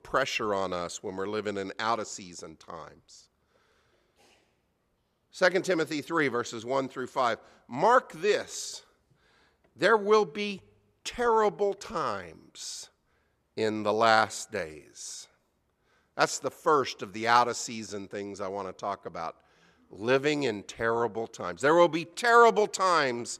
pressure on us when we're living in out of season times. 2 Timothy 3, verses 1 through 5. Mark this there will be terrible times. In the last days. That's the first of the out of season things I want to talk about. Living in terrible times. There will be terrible times